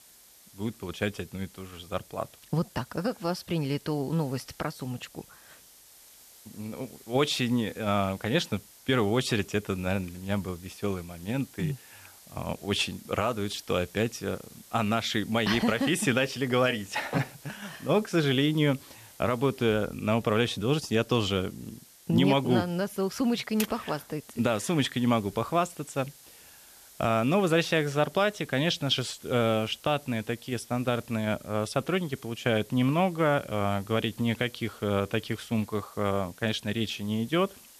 будет получать одну и ту же зарплату. Вот так. А как вы восприняли эту новость про сумочку? Ну, очень, конечно, в первую очередь это, наверное, для меня был веселый момент и очень радует, что опять о нашей моей профессии начали говорить. Но, к сожалению, работая на управляющей должности, я тоже не могу... Сумочка не похвастается. Да, сумочка не могу похвастаться но возвращаясь к зарплате конечно же штатные такие стандартные сотрудники получают немного говорить ни о каких таких сумках конечно речи не идет